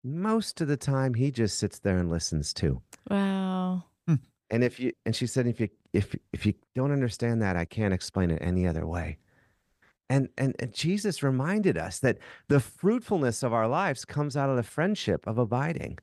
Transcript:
Most of the time he just sits there and listens too. Wow. And if you and she said, If you if if you don't understand that, I can't explain it any other way. And and, and Jesus reminded us that the fruitfulness of our lives comes out of the friendship of abiding.